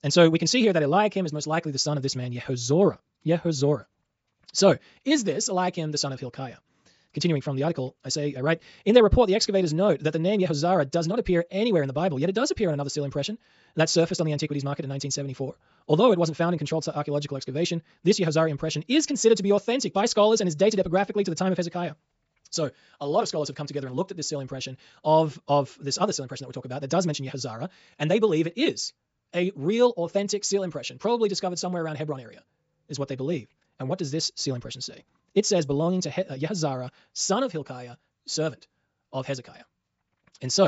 And so we can see here that Eliakim is most likely the son of this man, Yehuzorah. Yehuzorah. So, is this like him, the son of Hilkiah? Continuing from the article, I say I write in their report. The excavators note that the name Jehozara does not appear anywhere in the Bible. Yet it does appear on another seal impression that surfaced on the antiquities market in 1974. Although it wasn't found in controlled archaeological excavation, this Yehozara impression is considered to be authentic by scholars and is dated epigraphically to the time of Hezekiah. So a lot of scholars have come together and looked at this seal impression of, of this other seal impression that we talk about that does mention yehazara, and they believe it is a real, authentic seal impression, probably discovered somewhere around hebron area. is what they believe. and what does this seal impression say? it says belonging to he- uh, yehazara, son of hilkiah, servant of hezekiah. and so,